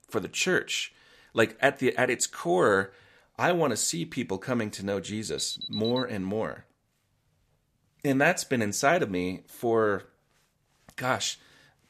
for the church like at the at its core i want to see people coming to know jesus more and more and that's been inside of me for gosh